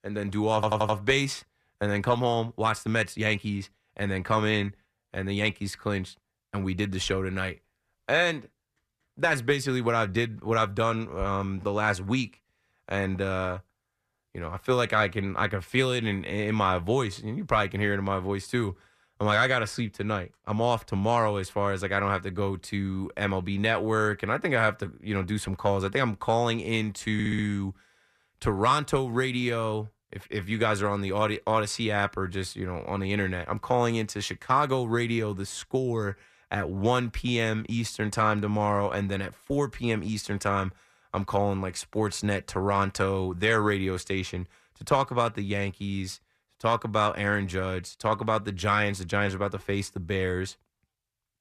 and then do off base, and then come home, watch the Mets, Yankees, and then come in, and the Yankees clinched, and we did the show tonight, and that's basically what I did, what I've done um, the last week, and uh, you know I feel like I can I can feel it in, in my voice, and you probably can hear it in my voice too. I'm like I gotta sleep tonight. I'm off tomorrow. As far as like I don't have to go to MLB Network, and I think I have to you know do some calls. I think I'm calling into Toronto Radio. If, if you guys are on the Audi- Odyssey app or just you know on the internet, I'm calling into Chicago Radio. The score at 1 p.m. Eastern Time tomorrow, and then at 4 p.m. Eastern Time, I'm calling like Sportsnet Toronto, their radio station, to talk about the Yankees. Talk about Aaron Judge. Talk about the Giants. The Giants are about to face the Bears,